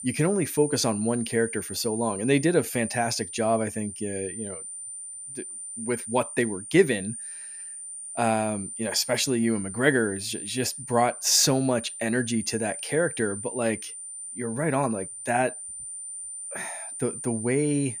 you can only focus on one character for so long. And they did a fantastic job, I think, uh, you know, th- with what they were given. Um, you know, especially you and McGregor is j- just brought so much energy to that character. But like, you're right on. Like, that, the, the way